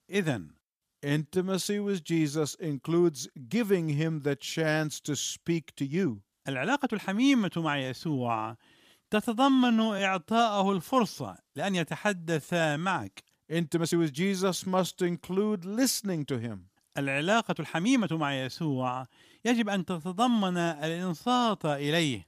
إذن? Intimacy with Jesus includes giving him the chance to speak to you. العلاقة الحميمة مع يسوع تتضمن إعطائه الفرصة لأن يتحدث معك. Intimacy with Jesus must include listening to him. العلاقة الحميمة مع يسوع يجب أن تتضمن الإنصات إليه.